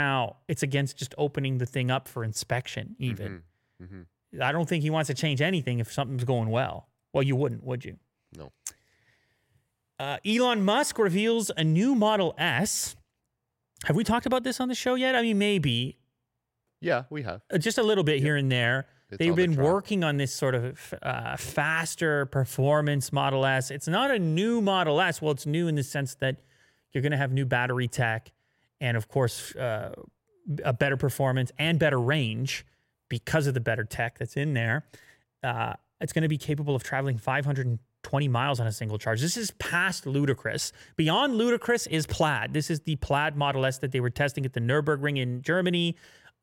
it's against just opening the thing up for inspection, even. Mm-hmm. Mm-hmm. I don't think he wants to change anything if something's going well. Well, you wouldn't, would you? No. Uh, Elon Musk reveals a new Model S. Have we talked about this on the show yet? I mean, maybe. Yeah, we have. Just a little bit yeah. here and there. It's They've been the working on this sort of uh, faster performance Model S. It's not a new Model S. Well, it's new in the sense that you're going to have new battery tech and, of course, uh, a better performance and better range because of the better tech that's in there. Uh, it's going to be capable of traveling 520 miles on a single charge. This is past ludicrous. Beyond ludicrous is plaid. This is the plaid Model S that they were testing at the Nürburgring in Germany.